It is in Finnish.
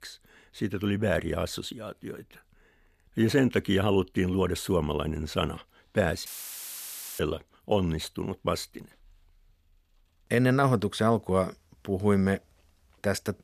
Siitä tuli vääriä assosiaatioita. Ja sen takia haluttiin luoda suomalainen sana, pääsiäinen, todella onnistunut vastine. Ennen nauhoituksen alkua puhuimme tästä